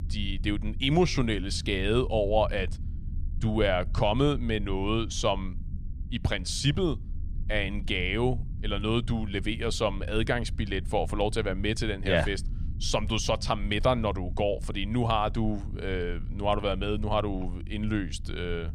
de, det er jo den emotionelle skade over, at du er kommet med noget, som i princippet af en gave, eller noget du leverer som adgangsbillet for at få lov til at være med til den her ja. fest, som du så tager med dig når du går, fordi nu har du øh, nu har du været med, nu har du indløst